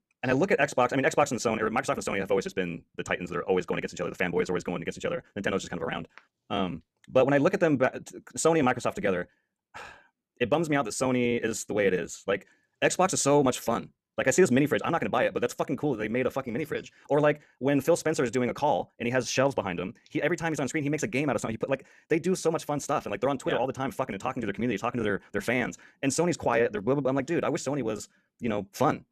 and i look at xbox i mean xbox and sony or microsoft and sony have always just been the titans that are always going against each other the fanboys are always going against each other nintendo's just kind of around um, but when i look at them sony and microsoft together it bums me out that sony is the way it is like xbox is so much fun like i see this mini fridge i'm not gonna buy it but that's fucking cool that they made a fucking mini fridge or like when phil spencer is doing a call and he has shelves behind him he every time he's on the screen he makes a game out of something He put like they do so much fun stuff and like they're on twitter yeah. all the time fucking and talking to their community talking to their their fans and sony's quiet they're blah, blah, blah. i'm like dude i wish sony was you know fun,